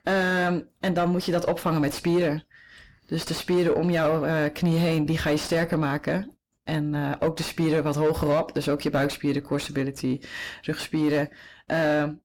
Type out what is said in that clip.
Um, en dan moet je dat opvangen met spieren. Dus de spieren om jouw uh, knie heen, die ga je sterker maken. En uh, ook de spieren wat hogerop, dus ook je buikspieren, core stability, rugspieren.